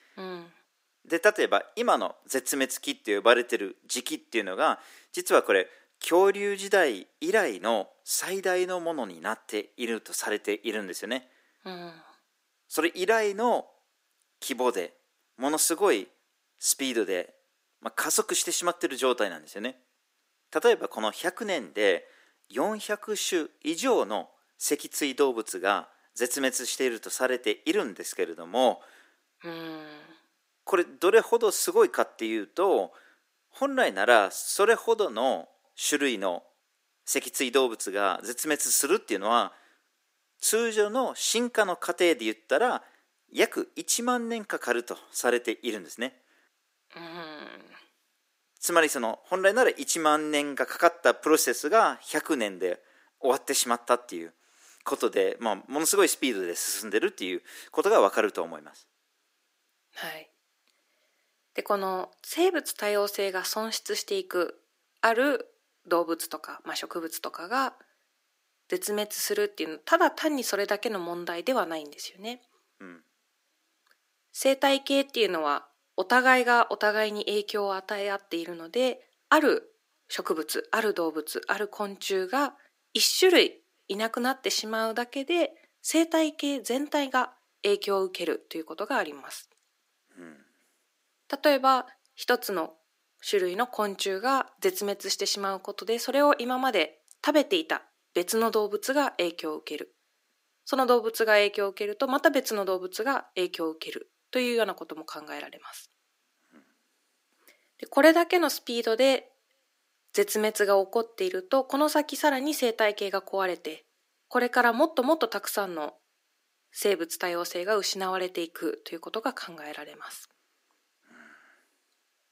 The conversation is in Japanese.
、で例えば今の絶滅期って呼ばれてる時期っていうのが実はこれ恐竜時代以来の最大のものになっているとされているんですよね。うん、それ以来の規模でものすごいスピードで、まあ、加速してしまってる状態なんですよね。例えばこの100年で400種以上の脊椎動物が絶滅しているとされているんですけれどもこれどれほどすごいかっていうと本来ならそれほどの種類の脊椎動物が絶滅するっていうのは通常の進化の過程で言ったら約1万年かかるとされているんですね。うーんつまりその本来なら1万年がかかったプロセスが100年で終わってしまったっていうことでものすごいスピードで進んでるっていうことが分かると思いますはいでこの生物多様性が損失していくある動物とか植物とかが絶滅するっていうのただ単にそれだけの問題ではないんですよね生態系っていうのはお互いがお互いに影響を与え合っているのである植物ある動物ある昆虫が一種類いなくなってしまうだけで生態系全体が影響を受けるということがあります、うん、例えば一つの種類の昆虫が絶滅してしまうことでそれを今まで食べていた別の動物が影響を受けるその動物が影響を受けるとまた別の動物が影響を受けるというようなことも考えられますこれだけのスピードで絶滅が起こっていると、この先さらに生態系が壊れて、これからもっともっとたくさんの生物多様性が失われていくということが考えられます、うん